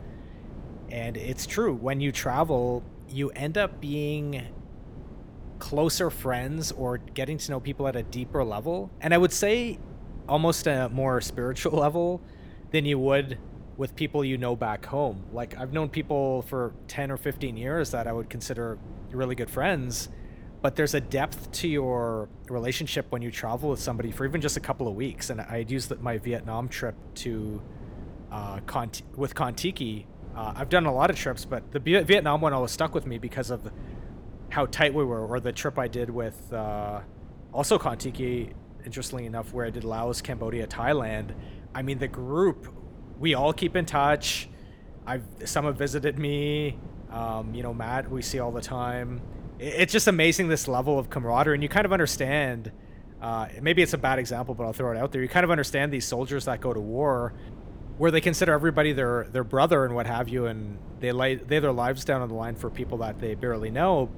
and it's true. When you travel, you end up being closer friends or getting to know people at a deeper level, and I would say almost a more spiritual level than you would with people you know back home. Like I've known people for ten or fifteen years that I would consider really good friends. But there's a depth to your relationship when you travel with somebody for even just a couple of weeks. And I'd used my Vietnam trip to, uh, Khant- with Kontiki. Uh, I've done a lot of trips, but the B- Vietnam one always stuck with me because of how tight we were. Or the trip I did with uh, also Kontiki. Interestingly enough, where I did Laos, Cambodia, Thailand. I mean, the group we all keep in touch. I've some have visited me. Um, you know, Matt. We see all the time. It's just amazing this level of camaraderie, and you kind of understand. Uh, maybe it's a bad example, but I'll throw it out there. You kind of understand these soldiers that go to war, where they consider everybody their their brother and what have you, and they lay they have their lives down on the line for people that they barely know.